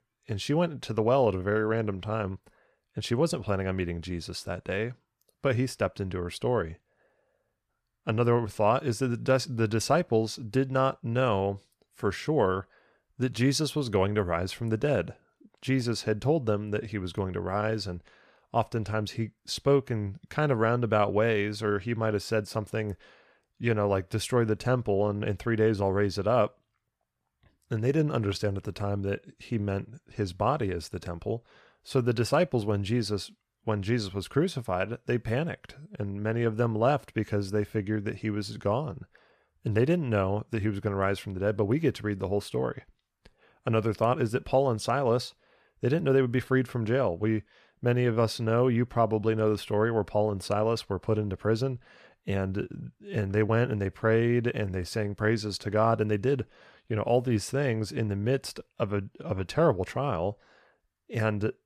And she went to the well at a very random time. And she wasn't planning on meeting Jesus that day, but he stepped into her story. Another thought is that the disciples did not know for sure that Jesus was going to rise from the dead. Jesus had told them that he was going to rise, and oftentimes he spoke in kind of roundabout ways, or he might have said something, you know, like, destroy the temple, and in three days I'll raise it up. And they didn't understand at the time that he meant his body as the temple. So, the disciples when jesus when Jesus was crucified, they panicked, and many of them left because they figured that he was gone, and they didn't know that he was going to rise from the dead, but we get to read the whole story. Another thought is that Paul and Silas they didn't know they would be freed from jail we many of us know you probably know the story where Paul and Silas were put into prison and and they went and they prayed and they sang praises to God, and they did you know all these things in the midst of a of a terrible trial and